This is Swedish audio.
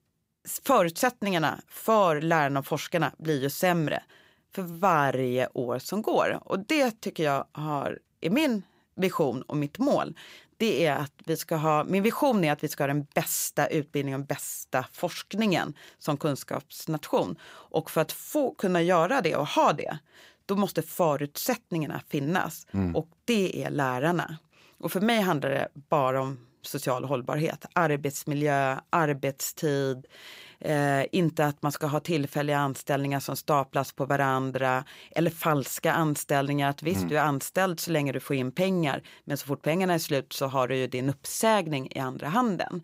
förutsättningarna för lärarna och forskarna blir ju sämre för varje år som går. Och det tycker jag har, är min vision och mitt mål. Det är att vi ska ha, min vision är att vi ska ha den bästa utbildningen och bästa forskningen som kunskapsnation. Och för att få, kunna göra det och ha det, då måste förutsättningarna finnas. Mm. Och det är lärarna. Och för mig handlar det bara om social hållbarhet, arbetsmiljö, arbetstid, Uh, inte att man ska ha tillfälliga anställningar som staplas på varandra eller falska anställningar. Att visst mm. du är anställd så länge du får in pengar men så fort pengarna är slut så har du ju din uppsägning i andra handen.